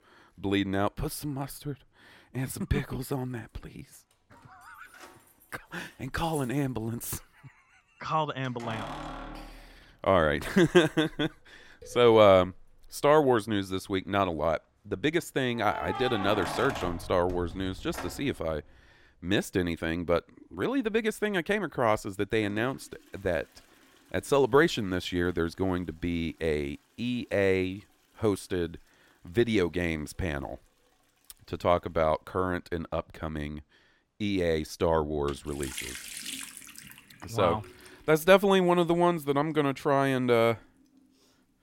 bleeding out put some mustard and some pickles on that please and call an ambulance Called ambulance. All right. so, um, Star Wars news this week—not a lot. The biggest thing—I I did another search on Star Wars news just to see if I missed anything. But really, the biggest thing I came across is that they announced that at Celebration this year, there's going to be a EA-hosted video games panel to talk about current and upcoming EA Star Wars releases so wow. that's definitely one of the ones that i'm going to try and uh